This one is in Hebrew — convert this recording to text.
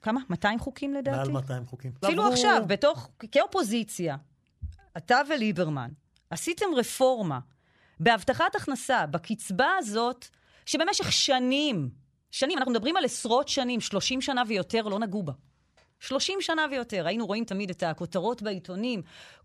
כמה? 200 חוקים לדעתי? מעל 200 חוקים. אפילו לממ... עכשיו, בתוך, כאופוזיציה, אתה וליברמן עשיתם רפורמה בהבטחת הכנסה, בקצבה הזאת, שבמשך שנים, שנים, אנחנו מדברים על עשרות שנים, 30 שנה ויותר לא נגעו בה. 30 שנה ויותר. היינו רואים תמיד את הכותרות בעיתונים,